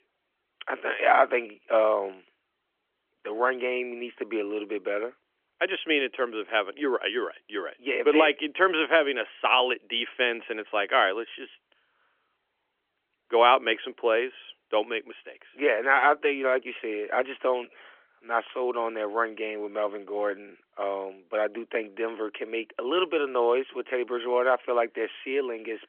I think. Yeah, I think um, the run game needs to be a little bit better. I just mean in terms of having you're right you're right you're right. Yeah, But they, like in terms of having a solid defense and it's like all right let's just go out make some plays don't make mistakes. Yeah, and I, I think like you said I just don't I'm not sold on that run game with Melvin Gordon um, but I do think Denver can make a little bit of noise with Teddy Bridgewater. I feel like their ceiling is